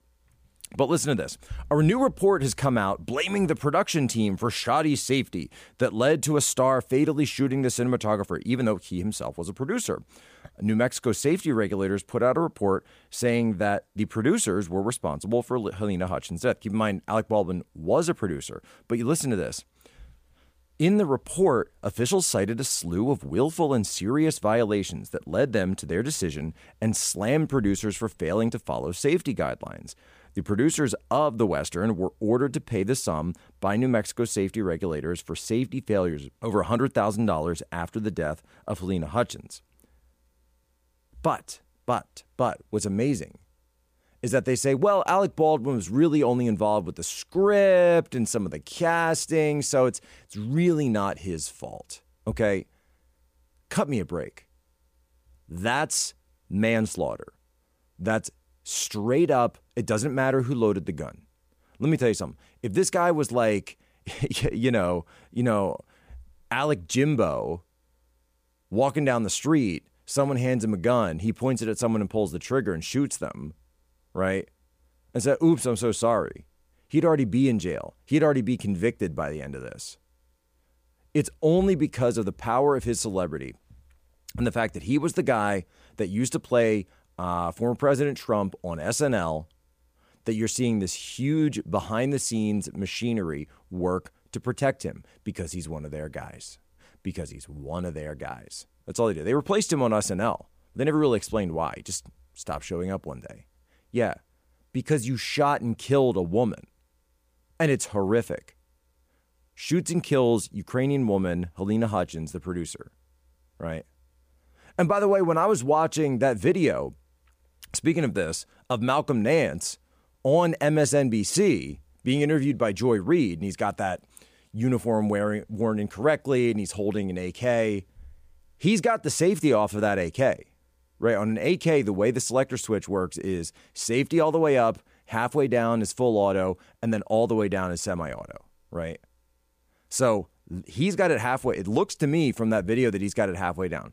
but listen to this a new report has come out blaming the production team for shoddy safety that led to a star fatally shooting the cinematographer even though he himself was a producer new mexico safety regulators put out a report saying that the producers were responsible for helena hutchins' death keep in mind alec baldwin was a producer but you listen to this in the report officials cited a slew of willful and serious violations that led them to their decision and slammed producers for failing to follow safety guidelines the producers of the western were ordered to pay the sum by New Mexico safety regulators for safety failures over $100,000 after the death of Helena Hutchins. But but but what's amazing is that they say, "Well, Alec Baldwin was really only involved with the script and some of the casting, so it's it's really not his fault." Okay? Cut me a break. That's manslaughter. That's straight up it doesn't matter who loaded the gun. Let me tell you something. If this guy was like, you know, you know, Alec Jimbo walking down the street, someone hands him a gun, he points it at someone and pulls the trigger and shoots them, right? And said, "Oops, I'm so sorry. He'd already be in jail. He'd already be convicted by the end of this. It's only because of the power of his celebrity and the fact that he was the guy that used to play uh, former President Trump on SNL. That you're seeing this huge behind the scenes machinery work to protect him because he's one of their guys. Because he's one of their guys. That's all they did. They replaced him on SNL. They never really explained why. He just stopped showing up one day. Yeah, because you shot and killed a woman. And it's horrific. Shoots and kills Ukrainian woman, Helena Hutchins, the producer. Right? And by the way, when I was watching that video, speaking of this, of Malcolm Nance. On MSNBC, being interviewed by Joy Reid, and he's got that uniform wearing, worn incorrectly, and he's holding an AK. He's got the safety off of that AK, right? On an AK, the way the selector switch works is safety all the way up, halfway down is full auto, and then all the way down is semi auto, right? So he's got it halfway. It looks to me from that video that he's got it halfway down.